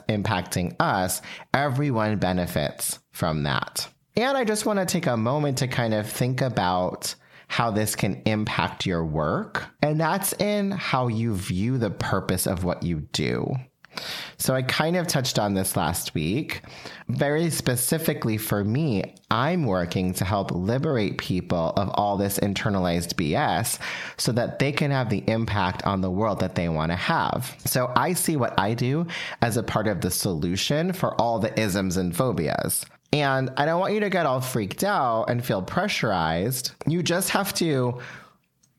impacting us, everyone benefits from that. And I just want to take a moment to kind of think about how this can impact your work. And that's in how you view the purpose of what you do. So, I kind of touched on this last week. Very specifically for me, I'm working to help liberate people of all this internalized BS so that they can have the impact on the world that they wanna have. So, I see what I do as a part of the solution for all the isms and phobias. And I don't want you to get all freaked out and feel pressurized. You just have to